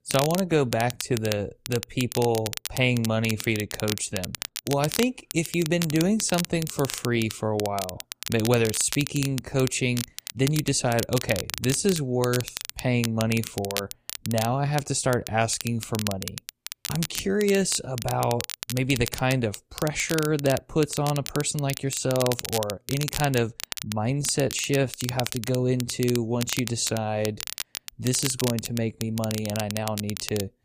so i want to go back to the the people paying money for you to coach them well i think if you've been doing something for free for a while whether it's speaking, coaching, then you decide, okay, this is worth paying money for. Now I have to start asking for money. I'm curious about maybe the kind of pressure that puts on a person like yourself or any kind of mindset shift you have to go into once you decide this is going to make me money and I now need to